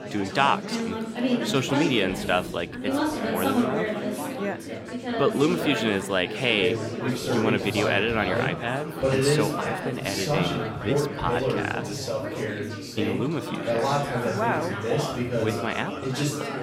doing docs and social media and stuff. Like, it's more than enough. Yeah. But LumaFusion is like, hey, you want to video edit on your iPad? And so I've been editing this podcast in LumaFusion. Wow. With my Apple Pencil.